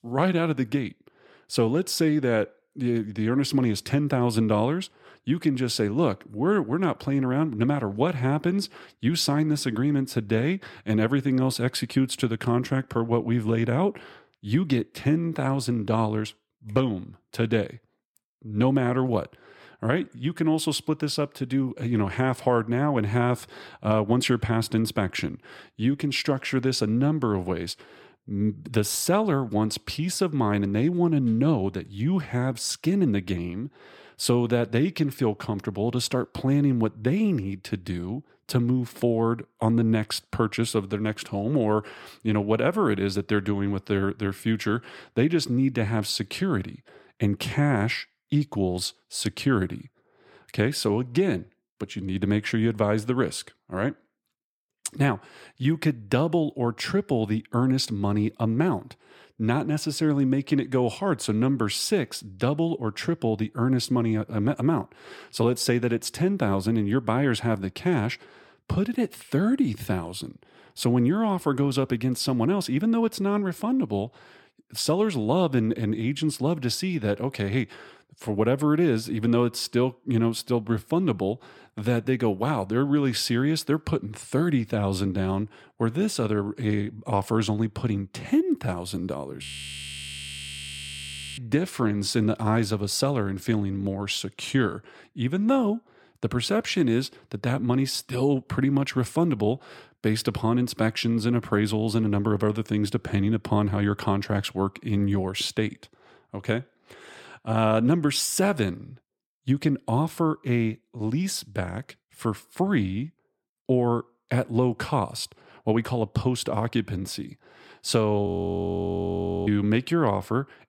right out of the gate. So let's say that the, the earnest money is $10,000 you can just say look we're, we're not playing around no matter what happens you sign this agreement today and everything else executes to the contract per what we've laid out you get $10000 boom today no matter what all right you can also split this up to do you know half hard now and half uh, once you're past inspection you can structure this a number of ways the seller wants peace of mind and they want to know that you have skin in the game so that they can feel comfortable to start planning what they need to do to move forward on the next purchase of their next home or you know whatever it is that they're doing with their their future they just need to have security and cash equals security okay so again but you need to make sure you advise the risk all right now, you could double or triple the earnest money amount, not necessarily making it go hard, so number 6, double or triple the earnest money amount. So let's say that it's 10,000 and your buyers have the cash, put it at 30,000. So when your offer goes up against someone else even though it's non-refundable, Sellers love and, and agents love to see that okay, hey, for whatever it is, even though it's still you know still refundable, that they go, wow, they're really serious. They're putting thirty thousand down, where this other uh, offer is only putting ten thousand dollars big difference in the eyes of a seller and feeling more secure, even though the perception is that that money's still pretty much refundable based upon inspections and appraisals and a number of other things depending upon how your contracts work in your state okay uh, number seven you can offer a lease back for free or at low cost what we call a post occupancy. So, you make your offer